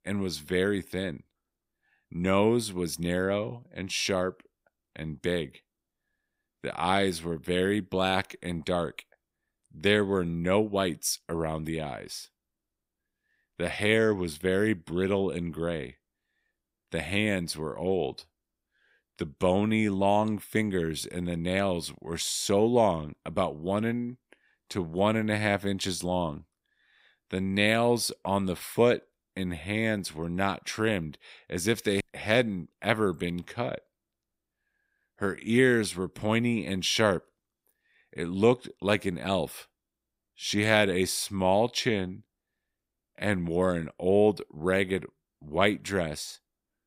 and was very thin. Nose was narrow and sharp and big. The eyes were very black and dark. There were no whites around the eyes. The hair was very brittle and gray. The hands were old. The bony, long fingers and the nails were so long, about one in, to one and a half inches long. The nails on the foot and hands were not trimmed as if they hadn't ever been cut. Her ears were pointy and sharp. It looked like an elf. She had a small chin and wore an old ragged white dress